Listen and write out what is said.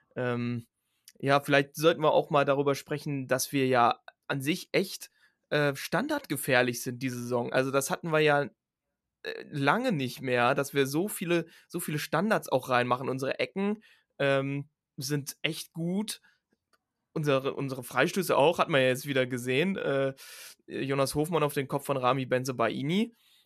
Ähm, ja, vielleicht sollten wir auch mal darüber sprechen, dass wir ja an sich echt äh, standardgefährlich sind, diese Saison. Also, das hatten wir ja äh, lange nicht mehr, dass wir so viele, so viele Standards auch reinmachen. Unsere Ecken ähm, sind echt gut. Unsere, unsere Freistöße auch, hat man ja jetzt wieder gesehen, äh, Jonas Hofmann auf den Kopf von Rami Benzabaini,